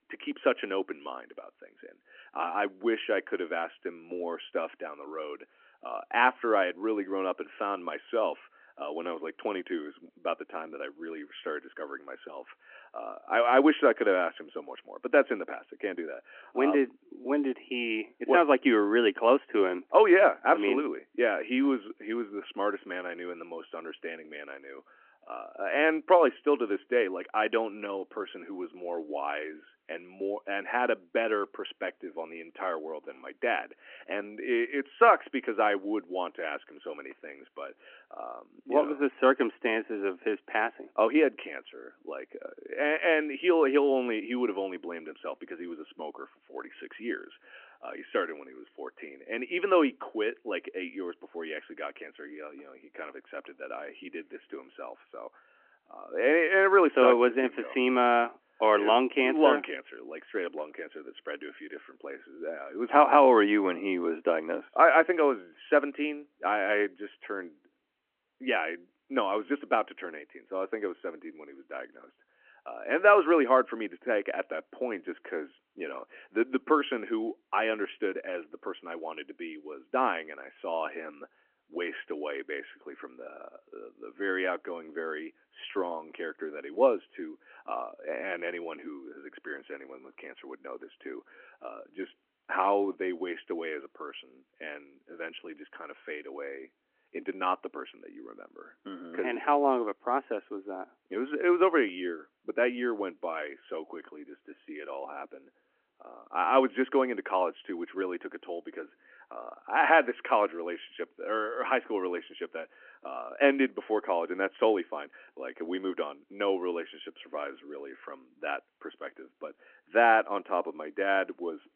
to keep such an open mind about things. And uh, I wish I could have asked him more stuff down the road uh, after I had really grown up and found myself. Uh, when i was like 22 is about the time that i really started discovering myself uh, I, I wish i could have asked him so much more but that's in the past i can't do that when um, did when did he it what... sounds like you were really close to him oh yeah absolutely I mean... yeah he was he was the smartest man i knew and the most understanding man i knew uh, and probably still to this day, like I don't know a person who was more wise and more and had a better perspective on the entire world than my dad. And it, it sucks because I would want to ask him so many things. But um, what know. was the circumstances of his passing? Oh, he had cancer. Like, uh, and, and he'll he'll only he would have only blamed himself because he was a smoker for forty six years. Uh, he started when he was 14, and even though he quit like eight years before he actually got cancer, he uh, you know he kind of accepted that I he did this to himself. So uh, and, it, and it really so sucked it was emphysema him, or yeah. lung cancer, lung cancer, like straight up lung cancer that spread to a few different places. Uh, it was probably... how How old were you when he was diagnosed? I, I think I was 17. I, I just turned, yeah, I, no, I was just about to turn 18. So I think I was 17 when he was diagnosed. Uh, and that was really hard for me to take at that point, just because you know the the person who I understood as the person I wanted to be was dying, and I saw him waste away, basically from the the, the very outgoing, very strong character that he was to, uh, and anyone who has experienced anyone with cancer would know this too, uh, just how they waste away as a person and eventually just kind of fade away into not the person that you remember mm-hmm. and how long of a process was that it was it was over a year but that year went by so quickly just to see it all happen uh, I, I was just going into college too, which really took a toll because uh, I had this college relationship or high school relationship that uh, ended before college, and that's totally fine. Like we moved on. No relationship survives really from that perspective. But that on top of my dad was